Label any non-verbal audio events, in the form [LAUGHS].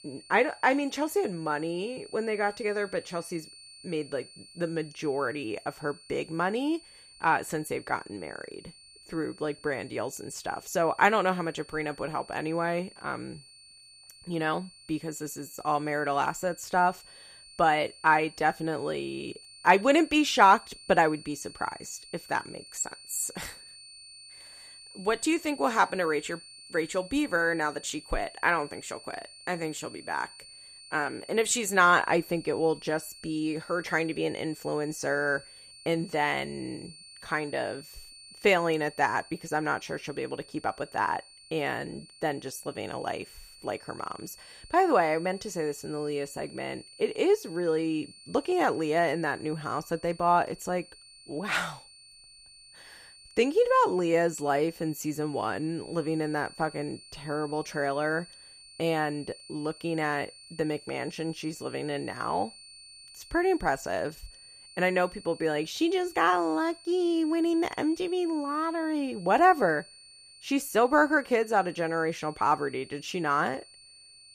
I don't. I mean, Chelsea had money when they got together, but Chelsea's made like the majority of her big money uh, since they've gotten married. Through like brand deals and stuff, so I don't know how much a prenup would help anyway. Um, you know because this is all marital asset stuff, but I definitely I wouldn't be shocked, but I would be surprised if that makes sense. [LAUGHS] what do you think will happen to Rachel Rachel Beaver now that she quit? I don't think she'll quit. I think she'll be back. Um, and if she's not, I think it will just be her trying to be an influencer and then kind of. Failing at that because I'm not sure she'll be able to keep up with that, and then just living a life like her mom's. By the way, I meant to say this in the Leah segment it is really looking at Leah in that new house that they bought. It's like, wow, thinking about Leah's life in season one, living in that fucking terrible trailer, and looking at the McMansion she's living in now, it's pretty impressive. And I know people be like, she just got lucky winning the MTV lottery. Whatever, she still broke her kids out of generational poverty, did she not?